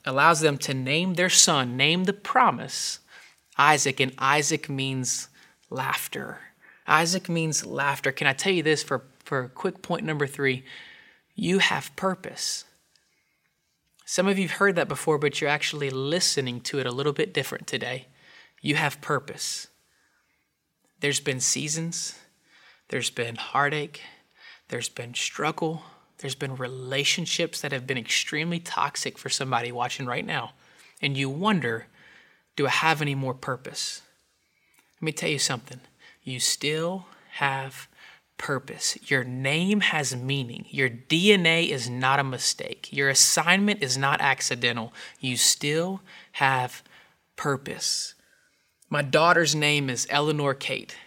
allows them to name their son name the promise isaac and isaac means laughter isaac means laughter can i tell you this for for quick point number three, you have purpose. Some of you have heard that before, but you're actually listening to it a little bit different today. You have purpose. There's been seasons, there's been heartache, there's been struggle, there's been relationships that have been extremely toxic for somebody watching right now. And you wonder do I have any more purpose? Let me tell you something you still have purpose. Purpose. Your name has meaning. Your DNA is not a mistake. Your assignment is not accidental. You still have purpose. My daughter's name is Eleanor Kate.